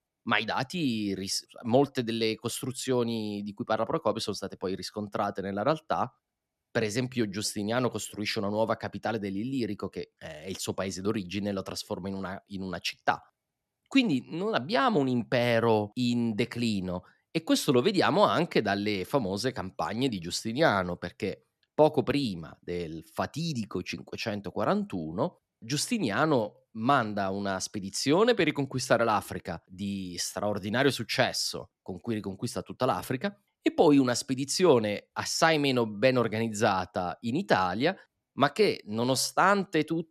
ma i dati, molte delle costruzioni di cui parla Procopio, sono state poi riscontrate nella realtà. Per esempio, Giustiniano costruisce una nuova capitale dell'Illirico, che è il suo paese d'origine, e lo trasforma in una, in una città. Quindi non abbiamo un impero in declino, e questo lo vediamo anche dalle famose campagne di Giustiniano perché poco prima del fatidico 541, Giustiniano manda una spedizione per riconquistare l'Africa, di straordinario successo, con cui riconquista tutta l'Africa, e poi una spedizione assai meno ben organizzata in Italia, ma che, nonostante